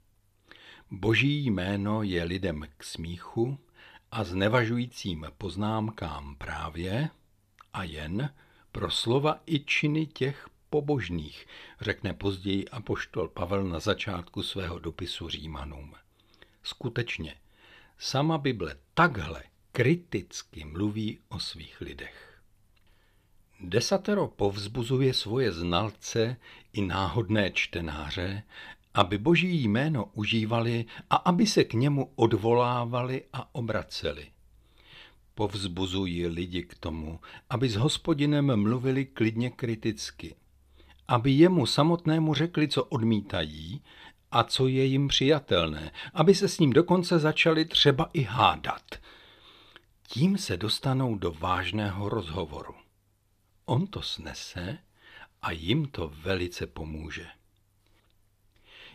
Boží jméno je lidem k smíchu a znevažujícím poznámkám právě a jen pro slova i činy těch pobožných řekne později apoštol Pavel na začátku svého dopisu Římanům. Skutečně sama Bible takhle kriticky mluví o svých lidech. Desatero povzbuzuje svoje znalce i náhodné čtenáře, aby Boží jméno užívali a aby se k němu odvolávali a obraceli. Povzbuzují lidi k tomu, aby s Hospodinem mluvili klidně kriticky, aby jemu samotnému řekli, co odmítají a co je jim přijatelné, aby se s ním dokonce začali třeba i hádat. Tím se dostanou do vážného rozhovoru. On to snese a jim to velice pomůže.